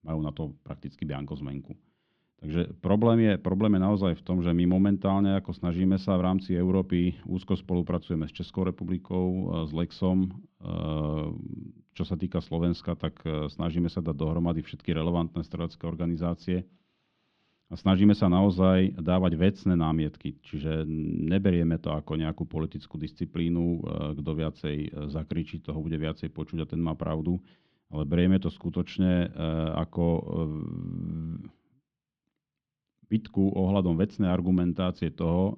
Majú na to prakticky bianko zmenku. Takže problém je, problém je, naozaj v tom, že my momentálne ako snažíme sa v rámci Európy úzko spolupracujeme s Českou republikou, s Lexom. E, čo sa týka Slovenska, tak snažíme sa dať dohromady všetky relevantné strelecké organizácie a snažíme sa naozaj dávať vecné námietky. Čiže neberieme to ako nejakú politickú disciplínu, e, kto viacej zakričí, toho bude viacej počuť a ten má pravdu. Ale berieme to skutočne e, ako v... Bitku ohľadom vecnej argumentácie toho,